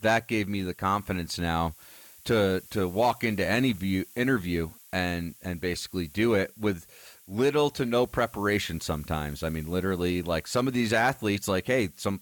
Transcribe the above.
that gave me the confidence now to to walk into any view interview and And basically do it with little to no preparation sometimes I mean literally like some of these athletes like hey some